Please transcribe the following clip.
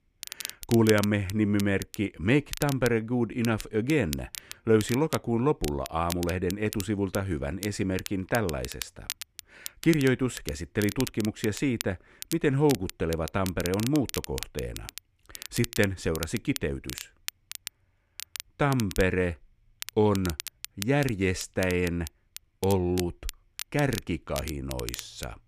Kuulijamme nimimerkki Make Tampere Good Enough Again löysi lokakuun lopulla aamulehden etusivulta hyvän esimerkin tällaisesta. Kirjoitus käsitteli tutkimuksia siitä, miten houkutteleva Tampere on muuttokohteena. Sitten seurasi kiteytys. Tampere on järjestäen ollut kärkikahinoissa.